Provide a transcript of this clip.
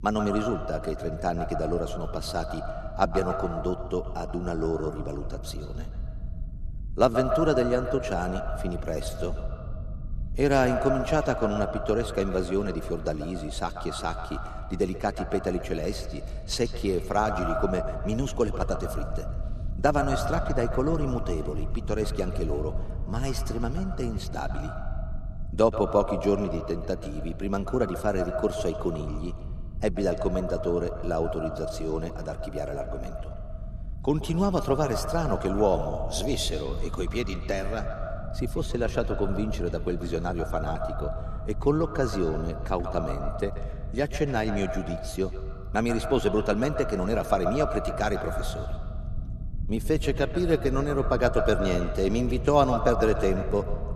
ma non mi risulta che i trent'anni che da allora sono passati abbiano condotto ad una loro rivalutazione. L'avventura degli Antociani finì presto. Era incominciata con una pittoresca invasione di fiordalisi, sacchi e sacchi, di delicati petali celesti, secchi e fragili come minuscole patate fritte. Davano estratti dai colori mutevoli, pittoreschi anche loro, ma estremamente instabili. Dopo pochi giorni di tentativi, prima ancora di fare ricorso ai conigli, ebbi dal commendatore l'autorizzazione ad archiviare l'argomento. Continuavo a trovare strano che l'uomo, svissero e coi piedi in terra, si fosse lasciato convincere da quel visionario fanatico, e con l'occasione, cautamente, gli accennai il mio giudizio, ma mi rispose brutalmente che non era affare mio criticare i professori. Mi fece capire che non ero pagato per niente e mi invitò a non perdere tempo